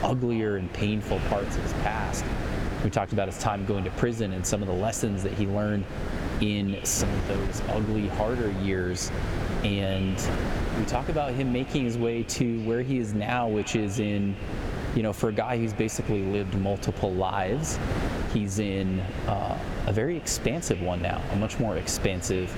uglier and painful parts of his past. We talked about his time going to prison and some of the lessons that he learned in some of those ugly, harder years. And we talk about him making his way to where he is now, which is in, you know, for a guy who's basically lived multiple lives, he's in uh, a very expansive one now, a much more expansive,